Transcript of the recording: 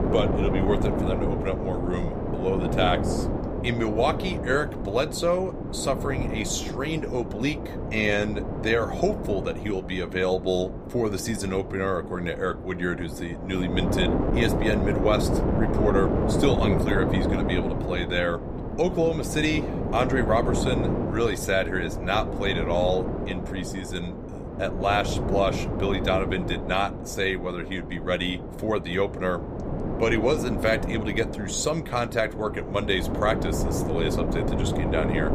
but it'll be worth it for them to open up more room below the tax. In Milwaukee, Eric Bledsoe suffering a strained oblique, and they are hopeful that he will be available for the season opener, according to Eric Woodyard, who's the newly minted ESPN Midwest reporter. Still unclear if he's going to be able to play there. Oklahoma City, Andre Robertson, really sad here, has not played at all in preseason. At last blush, Billy Donovan did not say whether he would be ready for the opener. But he was in fact able to get through some contact work at Monday's practice. This is the latest update that just came down here.